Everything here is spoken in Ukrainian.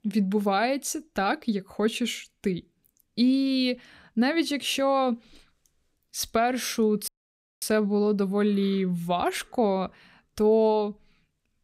відбувається так, як хочеш ти. І навіть якщо спершу це було доволі важко, то